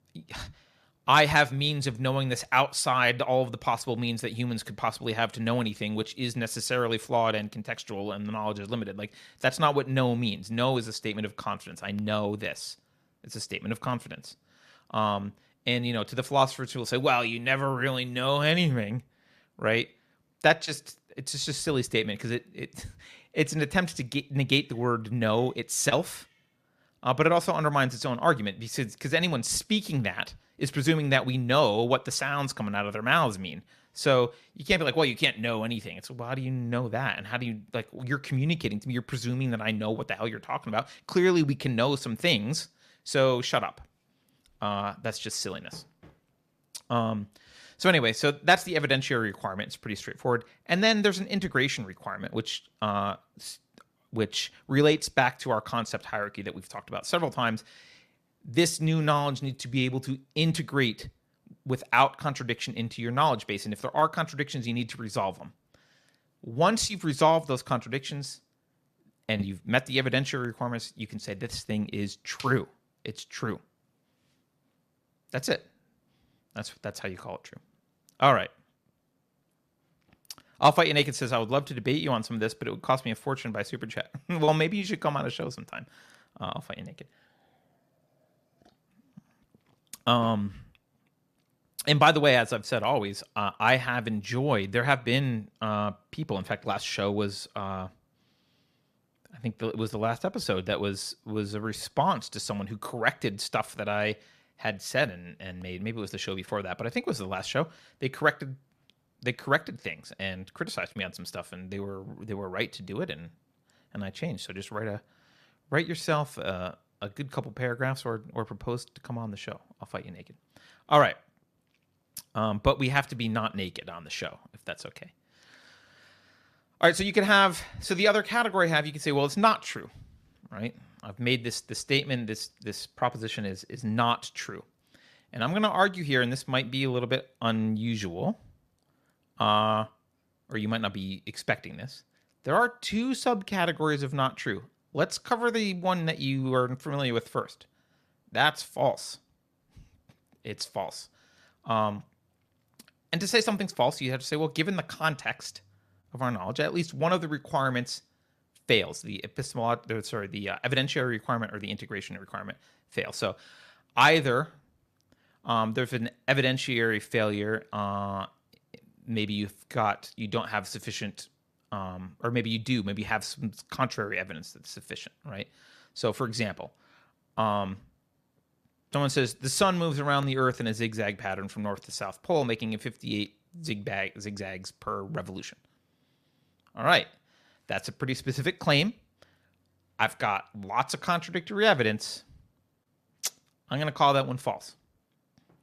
I have means of knowing this outside all of the possible means that humans could possibly have to know anything, which is necessarily flawed and contextual and the knowledge is limited. Like that's not what no means. No is a statement of confidence. I know this. It's a statement of confidence. Um, and you know, to the philosophers who will say, Well, you never really know anything, right? That just—it's just a silly statement because it—it's it, an attempt to get, negate the word "know" itself, uh, but it also undermines its own argument because anyone speaking that is presuming that we know what the sounds coming out of their mouths mean. So you can't be like, "Well, you can't know anything." It's why well, do you know that? And how do you like? Well, you're communicating to me. You're presuming that I know what the hell you're talking about. Clearly, we can know some things. So shut up. Uh, that's just silliness. Um. So anyway, so that's the evidentiary requirement. It's pretty straightforward. And then there's an integration requirement, which uh, which relates back to our concept hierarchy that we've talked about several times. This new knowledge needs to be able to integrate without contradiction into your knowledge base, and if there are contradictions, you need to resolve them. Once you've resolved those contradictions, and you've met the evidentiary requirements, you can say this thing is true. It's true. That's it. That's, that's how you call it true. All right, I'll fight you naked. Says I would love to debate you on some of this, but it would cost me a fortune by super chat. well, maybe you should come on a show sometime. Uh, I'll fight you naked. Um, and by the way, as I've said always, uh, I have enjoyed. There have been uh, people. In fact, last show was uh, I think the, it was the last episode that was was a response to someone who corrected stuff that I had said and, and made maybe it was the show before that but i think it was the last show they corrected they corrected things and criticized me on some stuff and they were they were right to do it and and i changed so just write a write yourself a, a good couple paragraphs or or propose to come on the show i'll fight you naked all right um, but we have to be not naked on the show if that's okay all right so you can have so the other category I have you can say well it's not true right I've made this the statement. This this proposition is is not true, and I'm going to argue here. And this might be a little bit unusual, uh, or you might not be expecting this. There are two subcategories of not true. Let's cover the one that you are familiar with first. That's false. It's false, um, and to say something's false, you have to say, well, given the context of our knowledge, at least one of the requirements. Fails the or sorry, the uh, evidentiary requirement or the integration requirement fails. So either um, there's an evidentiary failure. Uh, maybe you've got you don't have sufficient, um, or maybe you do. Maybe you have some contrary evidence that's sufficient, right? So for example, um, someone says the sun moves around the earth in a zigzag pattern from north to south pole, making a fifty-eight zigzag, zigzags per revolution. All right. That's a pretty specific claim. I've got lots of contradictory evidence. I'm going to call that one false.